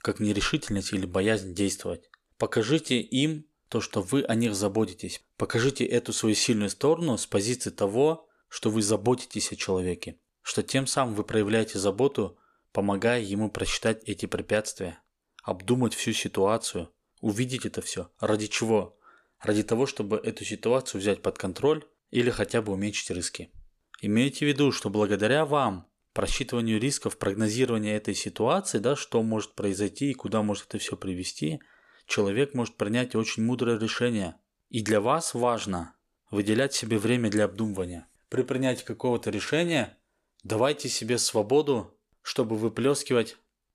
как нерешительность или боязнь действовать. Покажите им то, что вы о них заботитесь. Покажите эту свою сильную сторону с позиции того, что вы заботитесь о человеке, что тем самым вы проявляете заботу, помогая ему просчитать эти препятствия, обдумать всю ситуацию, Увидеть это все. Ради чего? Ради того, чтобы эту ситуацию взять под контроль или хотя бы уменьшить риски. Имейте в виду, что благодаря вам просчитыванию рисков прогнозирования этой ситуации, да, что может произойти и куда может это все привести, человек может принять очень мудрое решение. И для вас важно выделять себе время для обдумывания. При принятии какого-то решения давайте себе свободу, чтобы выплескивать